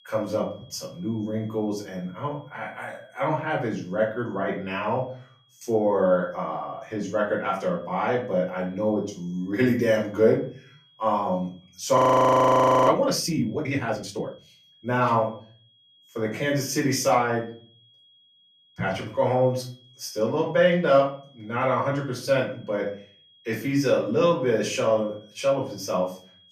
comes up with some new wrinkles, and I don't, I, I, I don't have his record right now. For uh his record after a buy, but I know it's really damn good. Um, so I want to see what he has in store. Now, for the Kansas City side, Patrick McCormick's McCall- still a little banged up, not hundred percent, but if he's a little bit a shell-, shell of himself